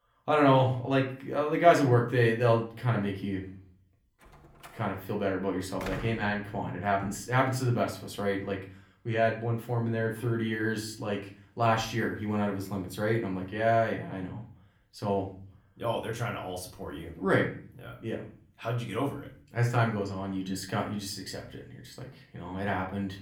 I don't know. Like uh, the guys at work, they they'll kind of make you kind of feel better about yourself. Like, hey, man, come on, it happens. It happens to the best of us, right? Like we had one foreman there thirty years, like last year. He went out of his limits, right? And I'm like, yeah, yeah, I know. So, oh, they're trying to all support you, right? Yeah, yeah. How would you get over it? As time goes on, you just got you just accept it. You're just like you know it happened.